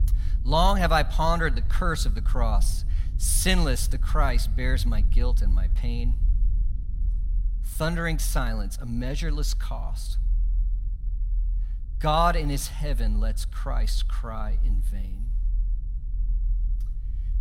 Long have I pondered the curse of the cross. Sinless, the Christ bears my guilt and my pain. Thundering silence, a measureless cost. God in his heaven lets Christ cry in vain.